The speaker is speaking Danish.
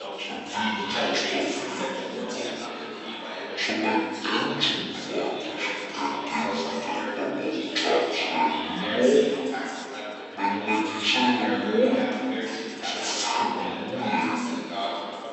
så ved de også, at der er flere kunder. Så man antog faktisk, at det var fordi, der ikke var nok taxaer i New York. Men man gik så ind og målte på det, og så fandt man ud af,